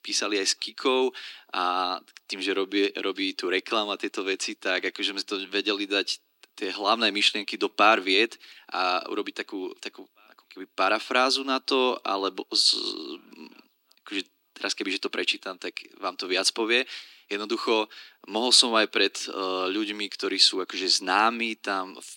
písali aj s Kikou a tým, že robí, robí tú reklamu a tieto veci, tak akože sme to vedeli dať tie hlavné myšlienky do pár viet a urobiť takú, takú ako keby parafrázu na to alebo teraz akože, keby, že to prečítam, tak vám to viac povie. Jednoducho mohol som aj pred uh, ľuďmi, ktorí sú akože známi tam v